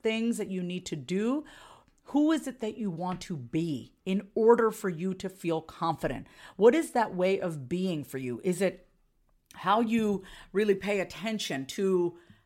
things that you need to do? Who is it that you want to be in order for you to feel confident? What is that way of being for you? Is it how you really pay attention to